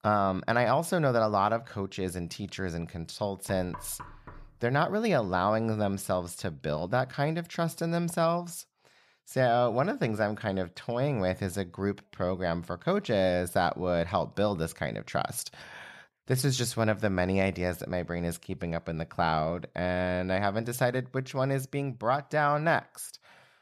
Um, and I also know that a lot of coaches and teachers and consultants, they're not really allowing themselves to build that kind of trust in themselves. So, one of the things I'm kind of toying with is a group program for coaches that would help build this kind of trust. This is just one of the many ideas that my brain is keeping up in the cloud, and I haven't decided which one is being brought down next.